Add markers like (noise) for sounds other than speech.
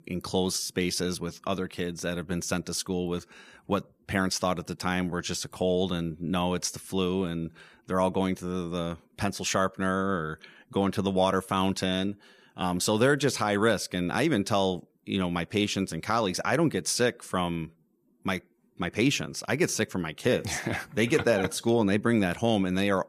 enclosed spaces with other kids that have been sent to school with what. Parents thought at the time were just a cold and no, it's the flu and they're all going to the pencil sharpener or going to the water fountain. Um, so they're just high risk. And I even tell, you know, my patients and colleagues, I don't get sick from my, my patients. I get sick from my kids. Yeah. (laughs) they get that at school and they bring that home and they are